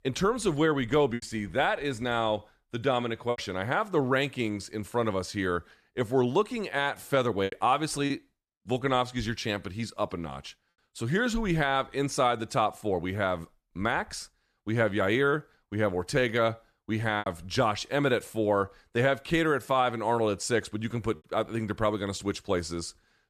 In terms of where we go, BC, that is now the dominant question. I have the rankings in front of us here. If we're looking at featherweight, obviously Volkanovski your champ, but he's up a notch. So here's who we have inside the top four. We have Max, we have Yair, we have Ortega, we have Josh Emmett at four. They have Cater at five and Arnold at six, but you can put, I think they're probably going to switch places